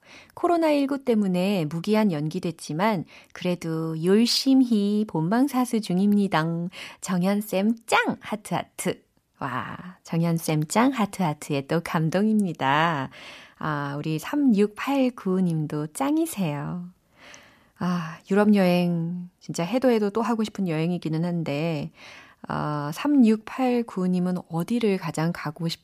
코로나19 때문에 무기한 연기됐지만, 그래도 열심히 본방사수 중입니다. 정현쌤 짱! 하트하트! 와, 정현쌤 짱! 하트하트에 또 감동입니다. 아, 우리 3689님도 짱이세요. 아, 유럽 여행, 진짜 해도 해도 또 하고 싶은 여행이기는 한데, 아, 3689님은 어디를 가장 가고